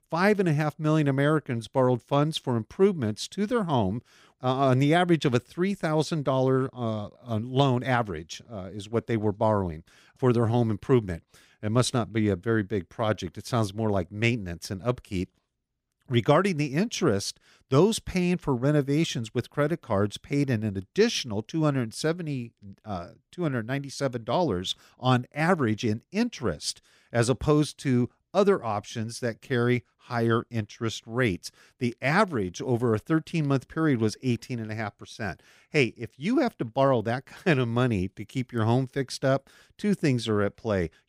5.5 million americans borrowed funds for improvements to their home uh, on the average of a $3000 uh, loan average uh, is what they were borrowing for their home improvement it must not be a very big project it sounds more like maintenance and upkeep regarding the interest those paying for renovations with credit cards paid in an additional uh, $297 on average in interest as opposed to other options that carry higher interest rates. The average over a 13-month period was 18 and a half percent. Hey, if you have to borrow that kind of money to keep your home fixed up, two things are at play: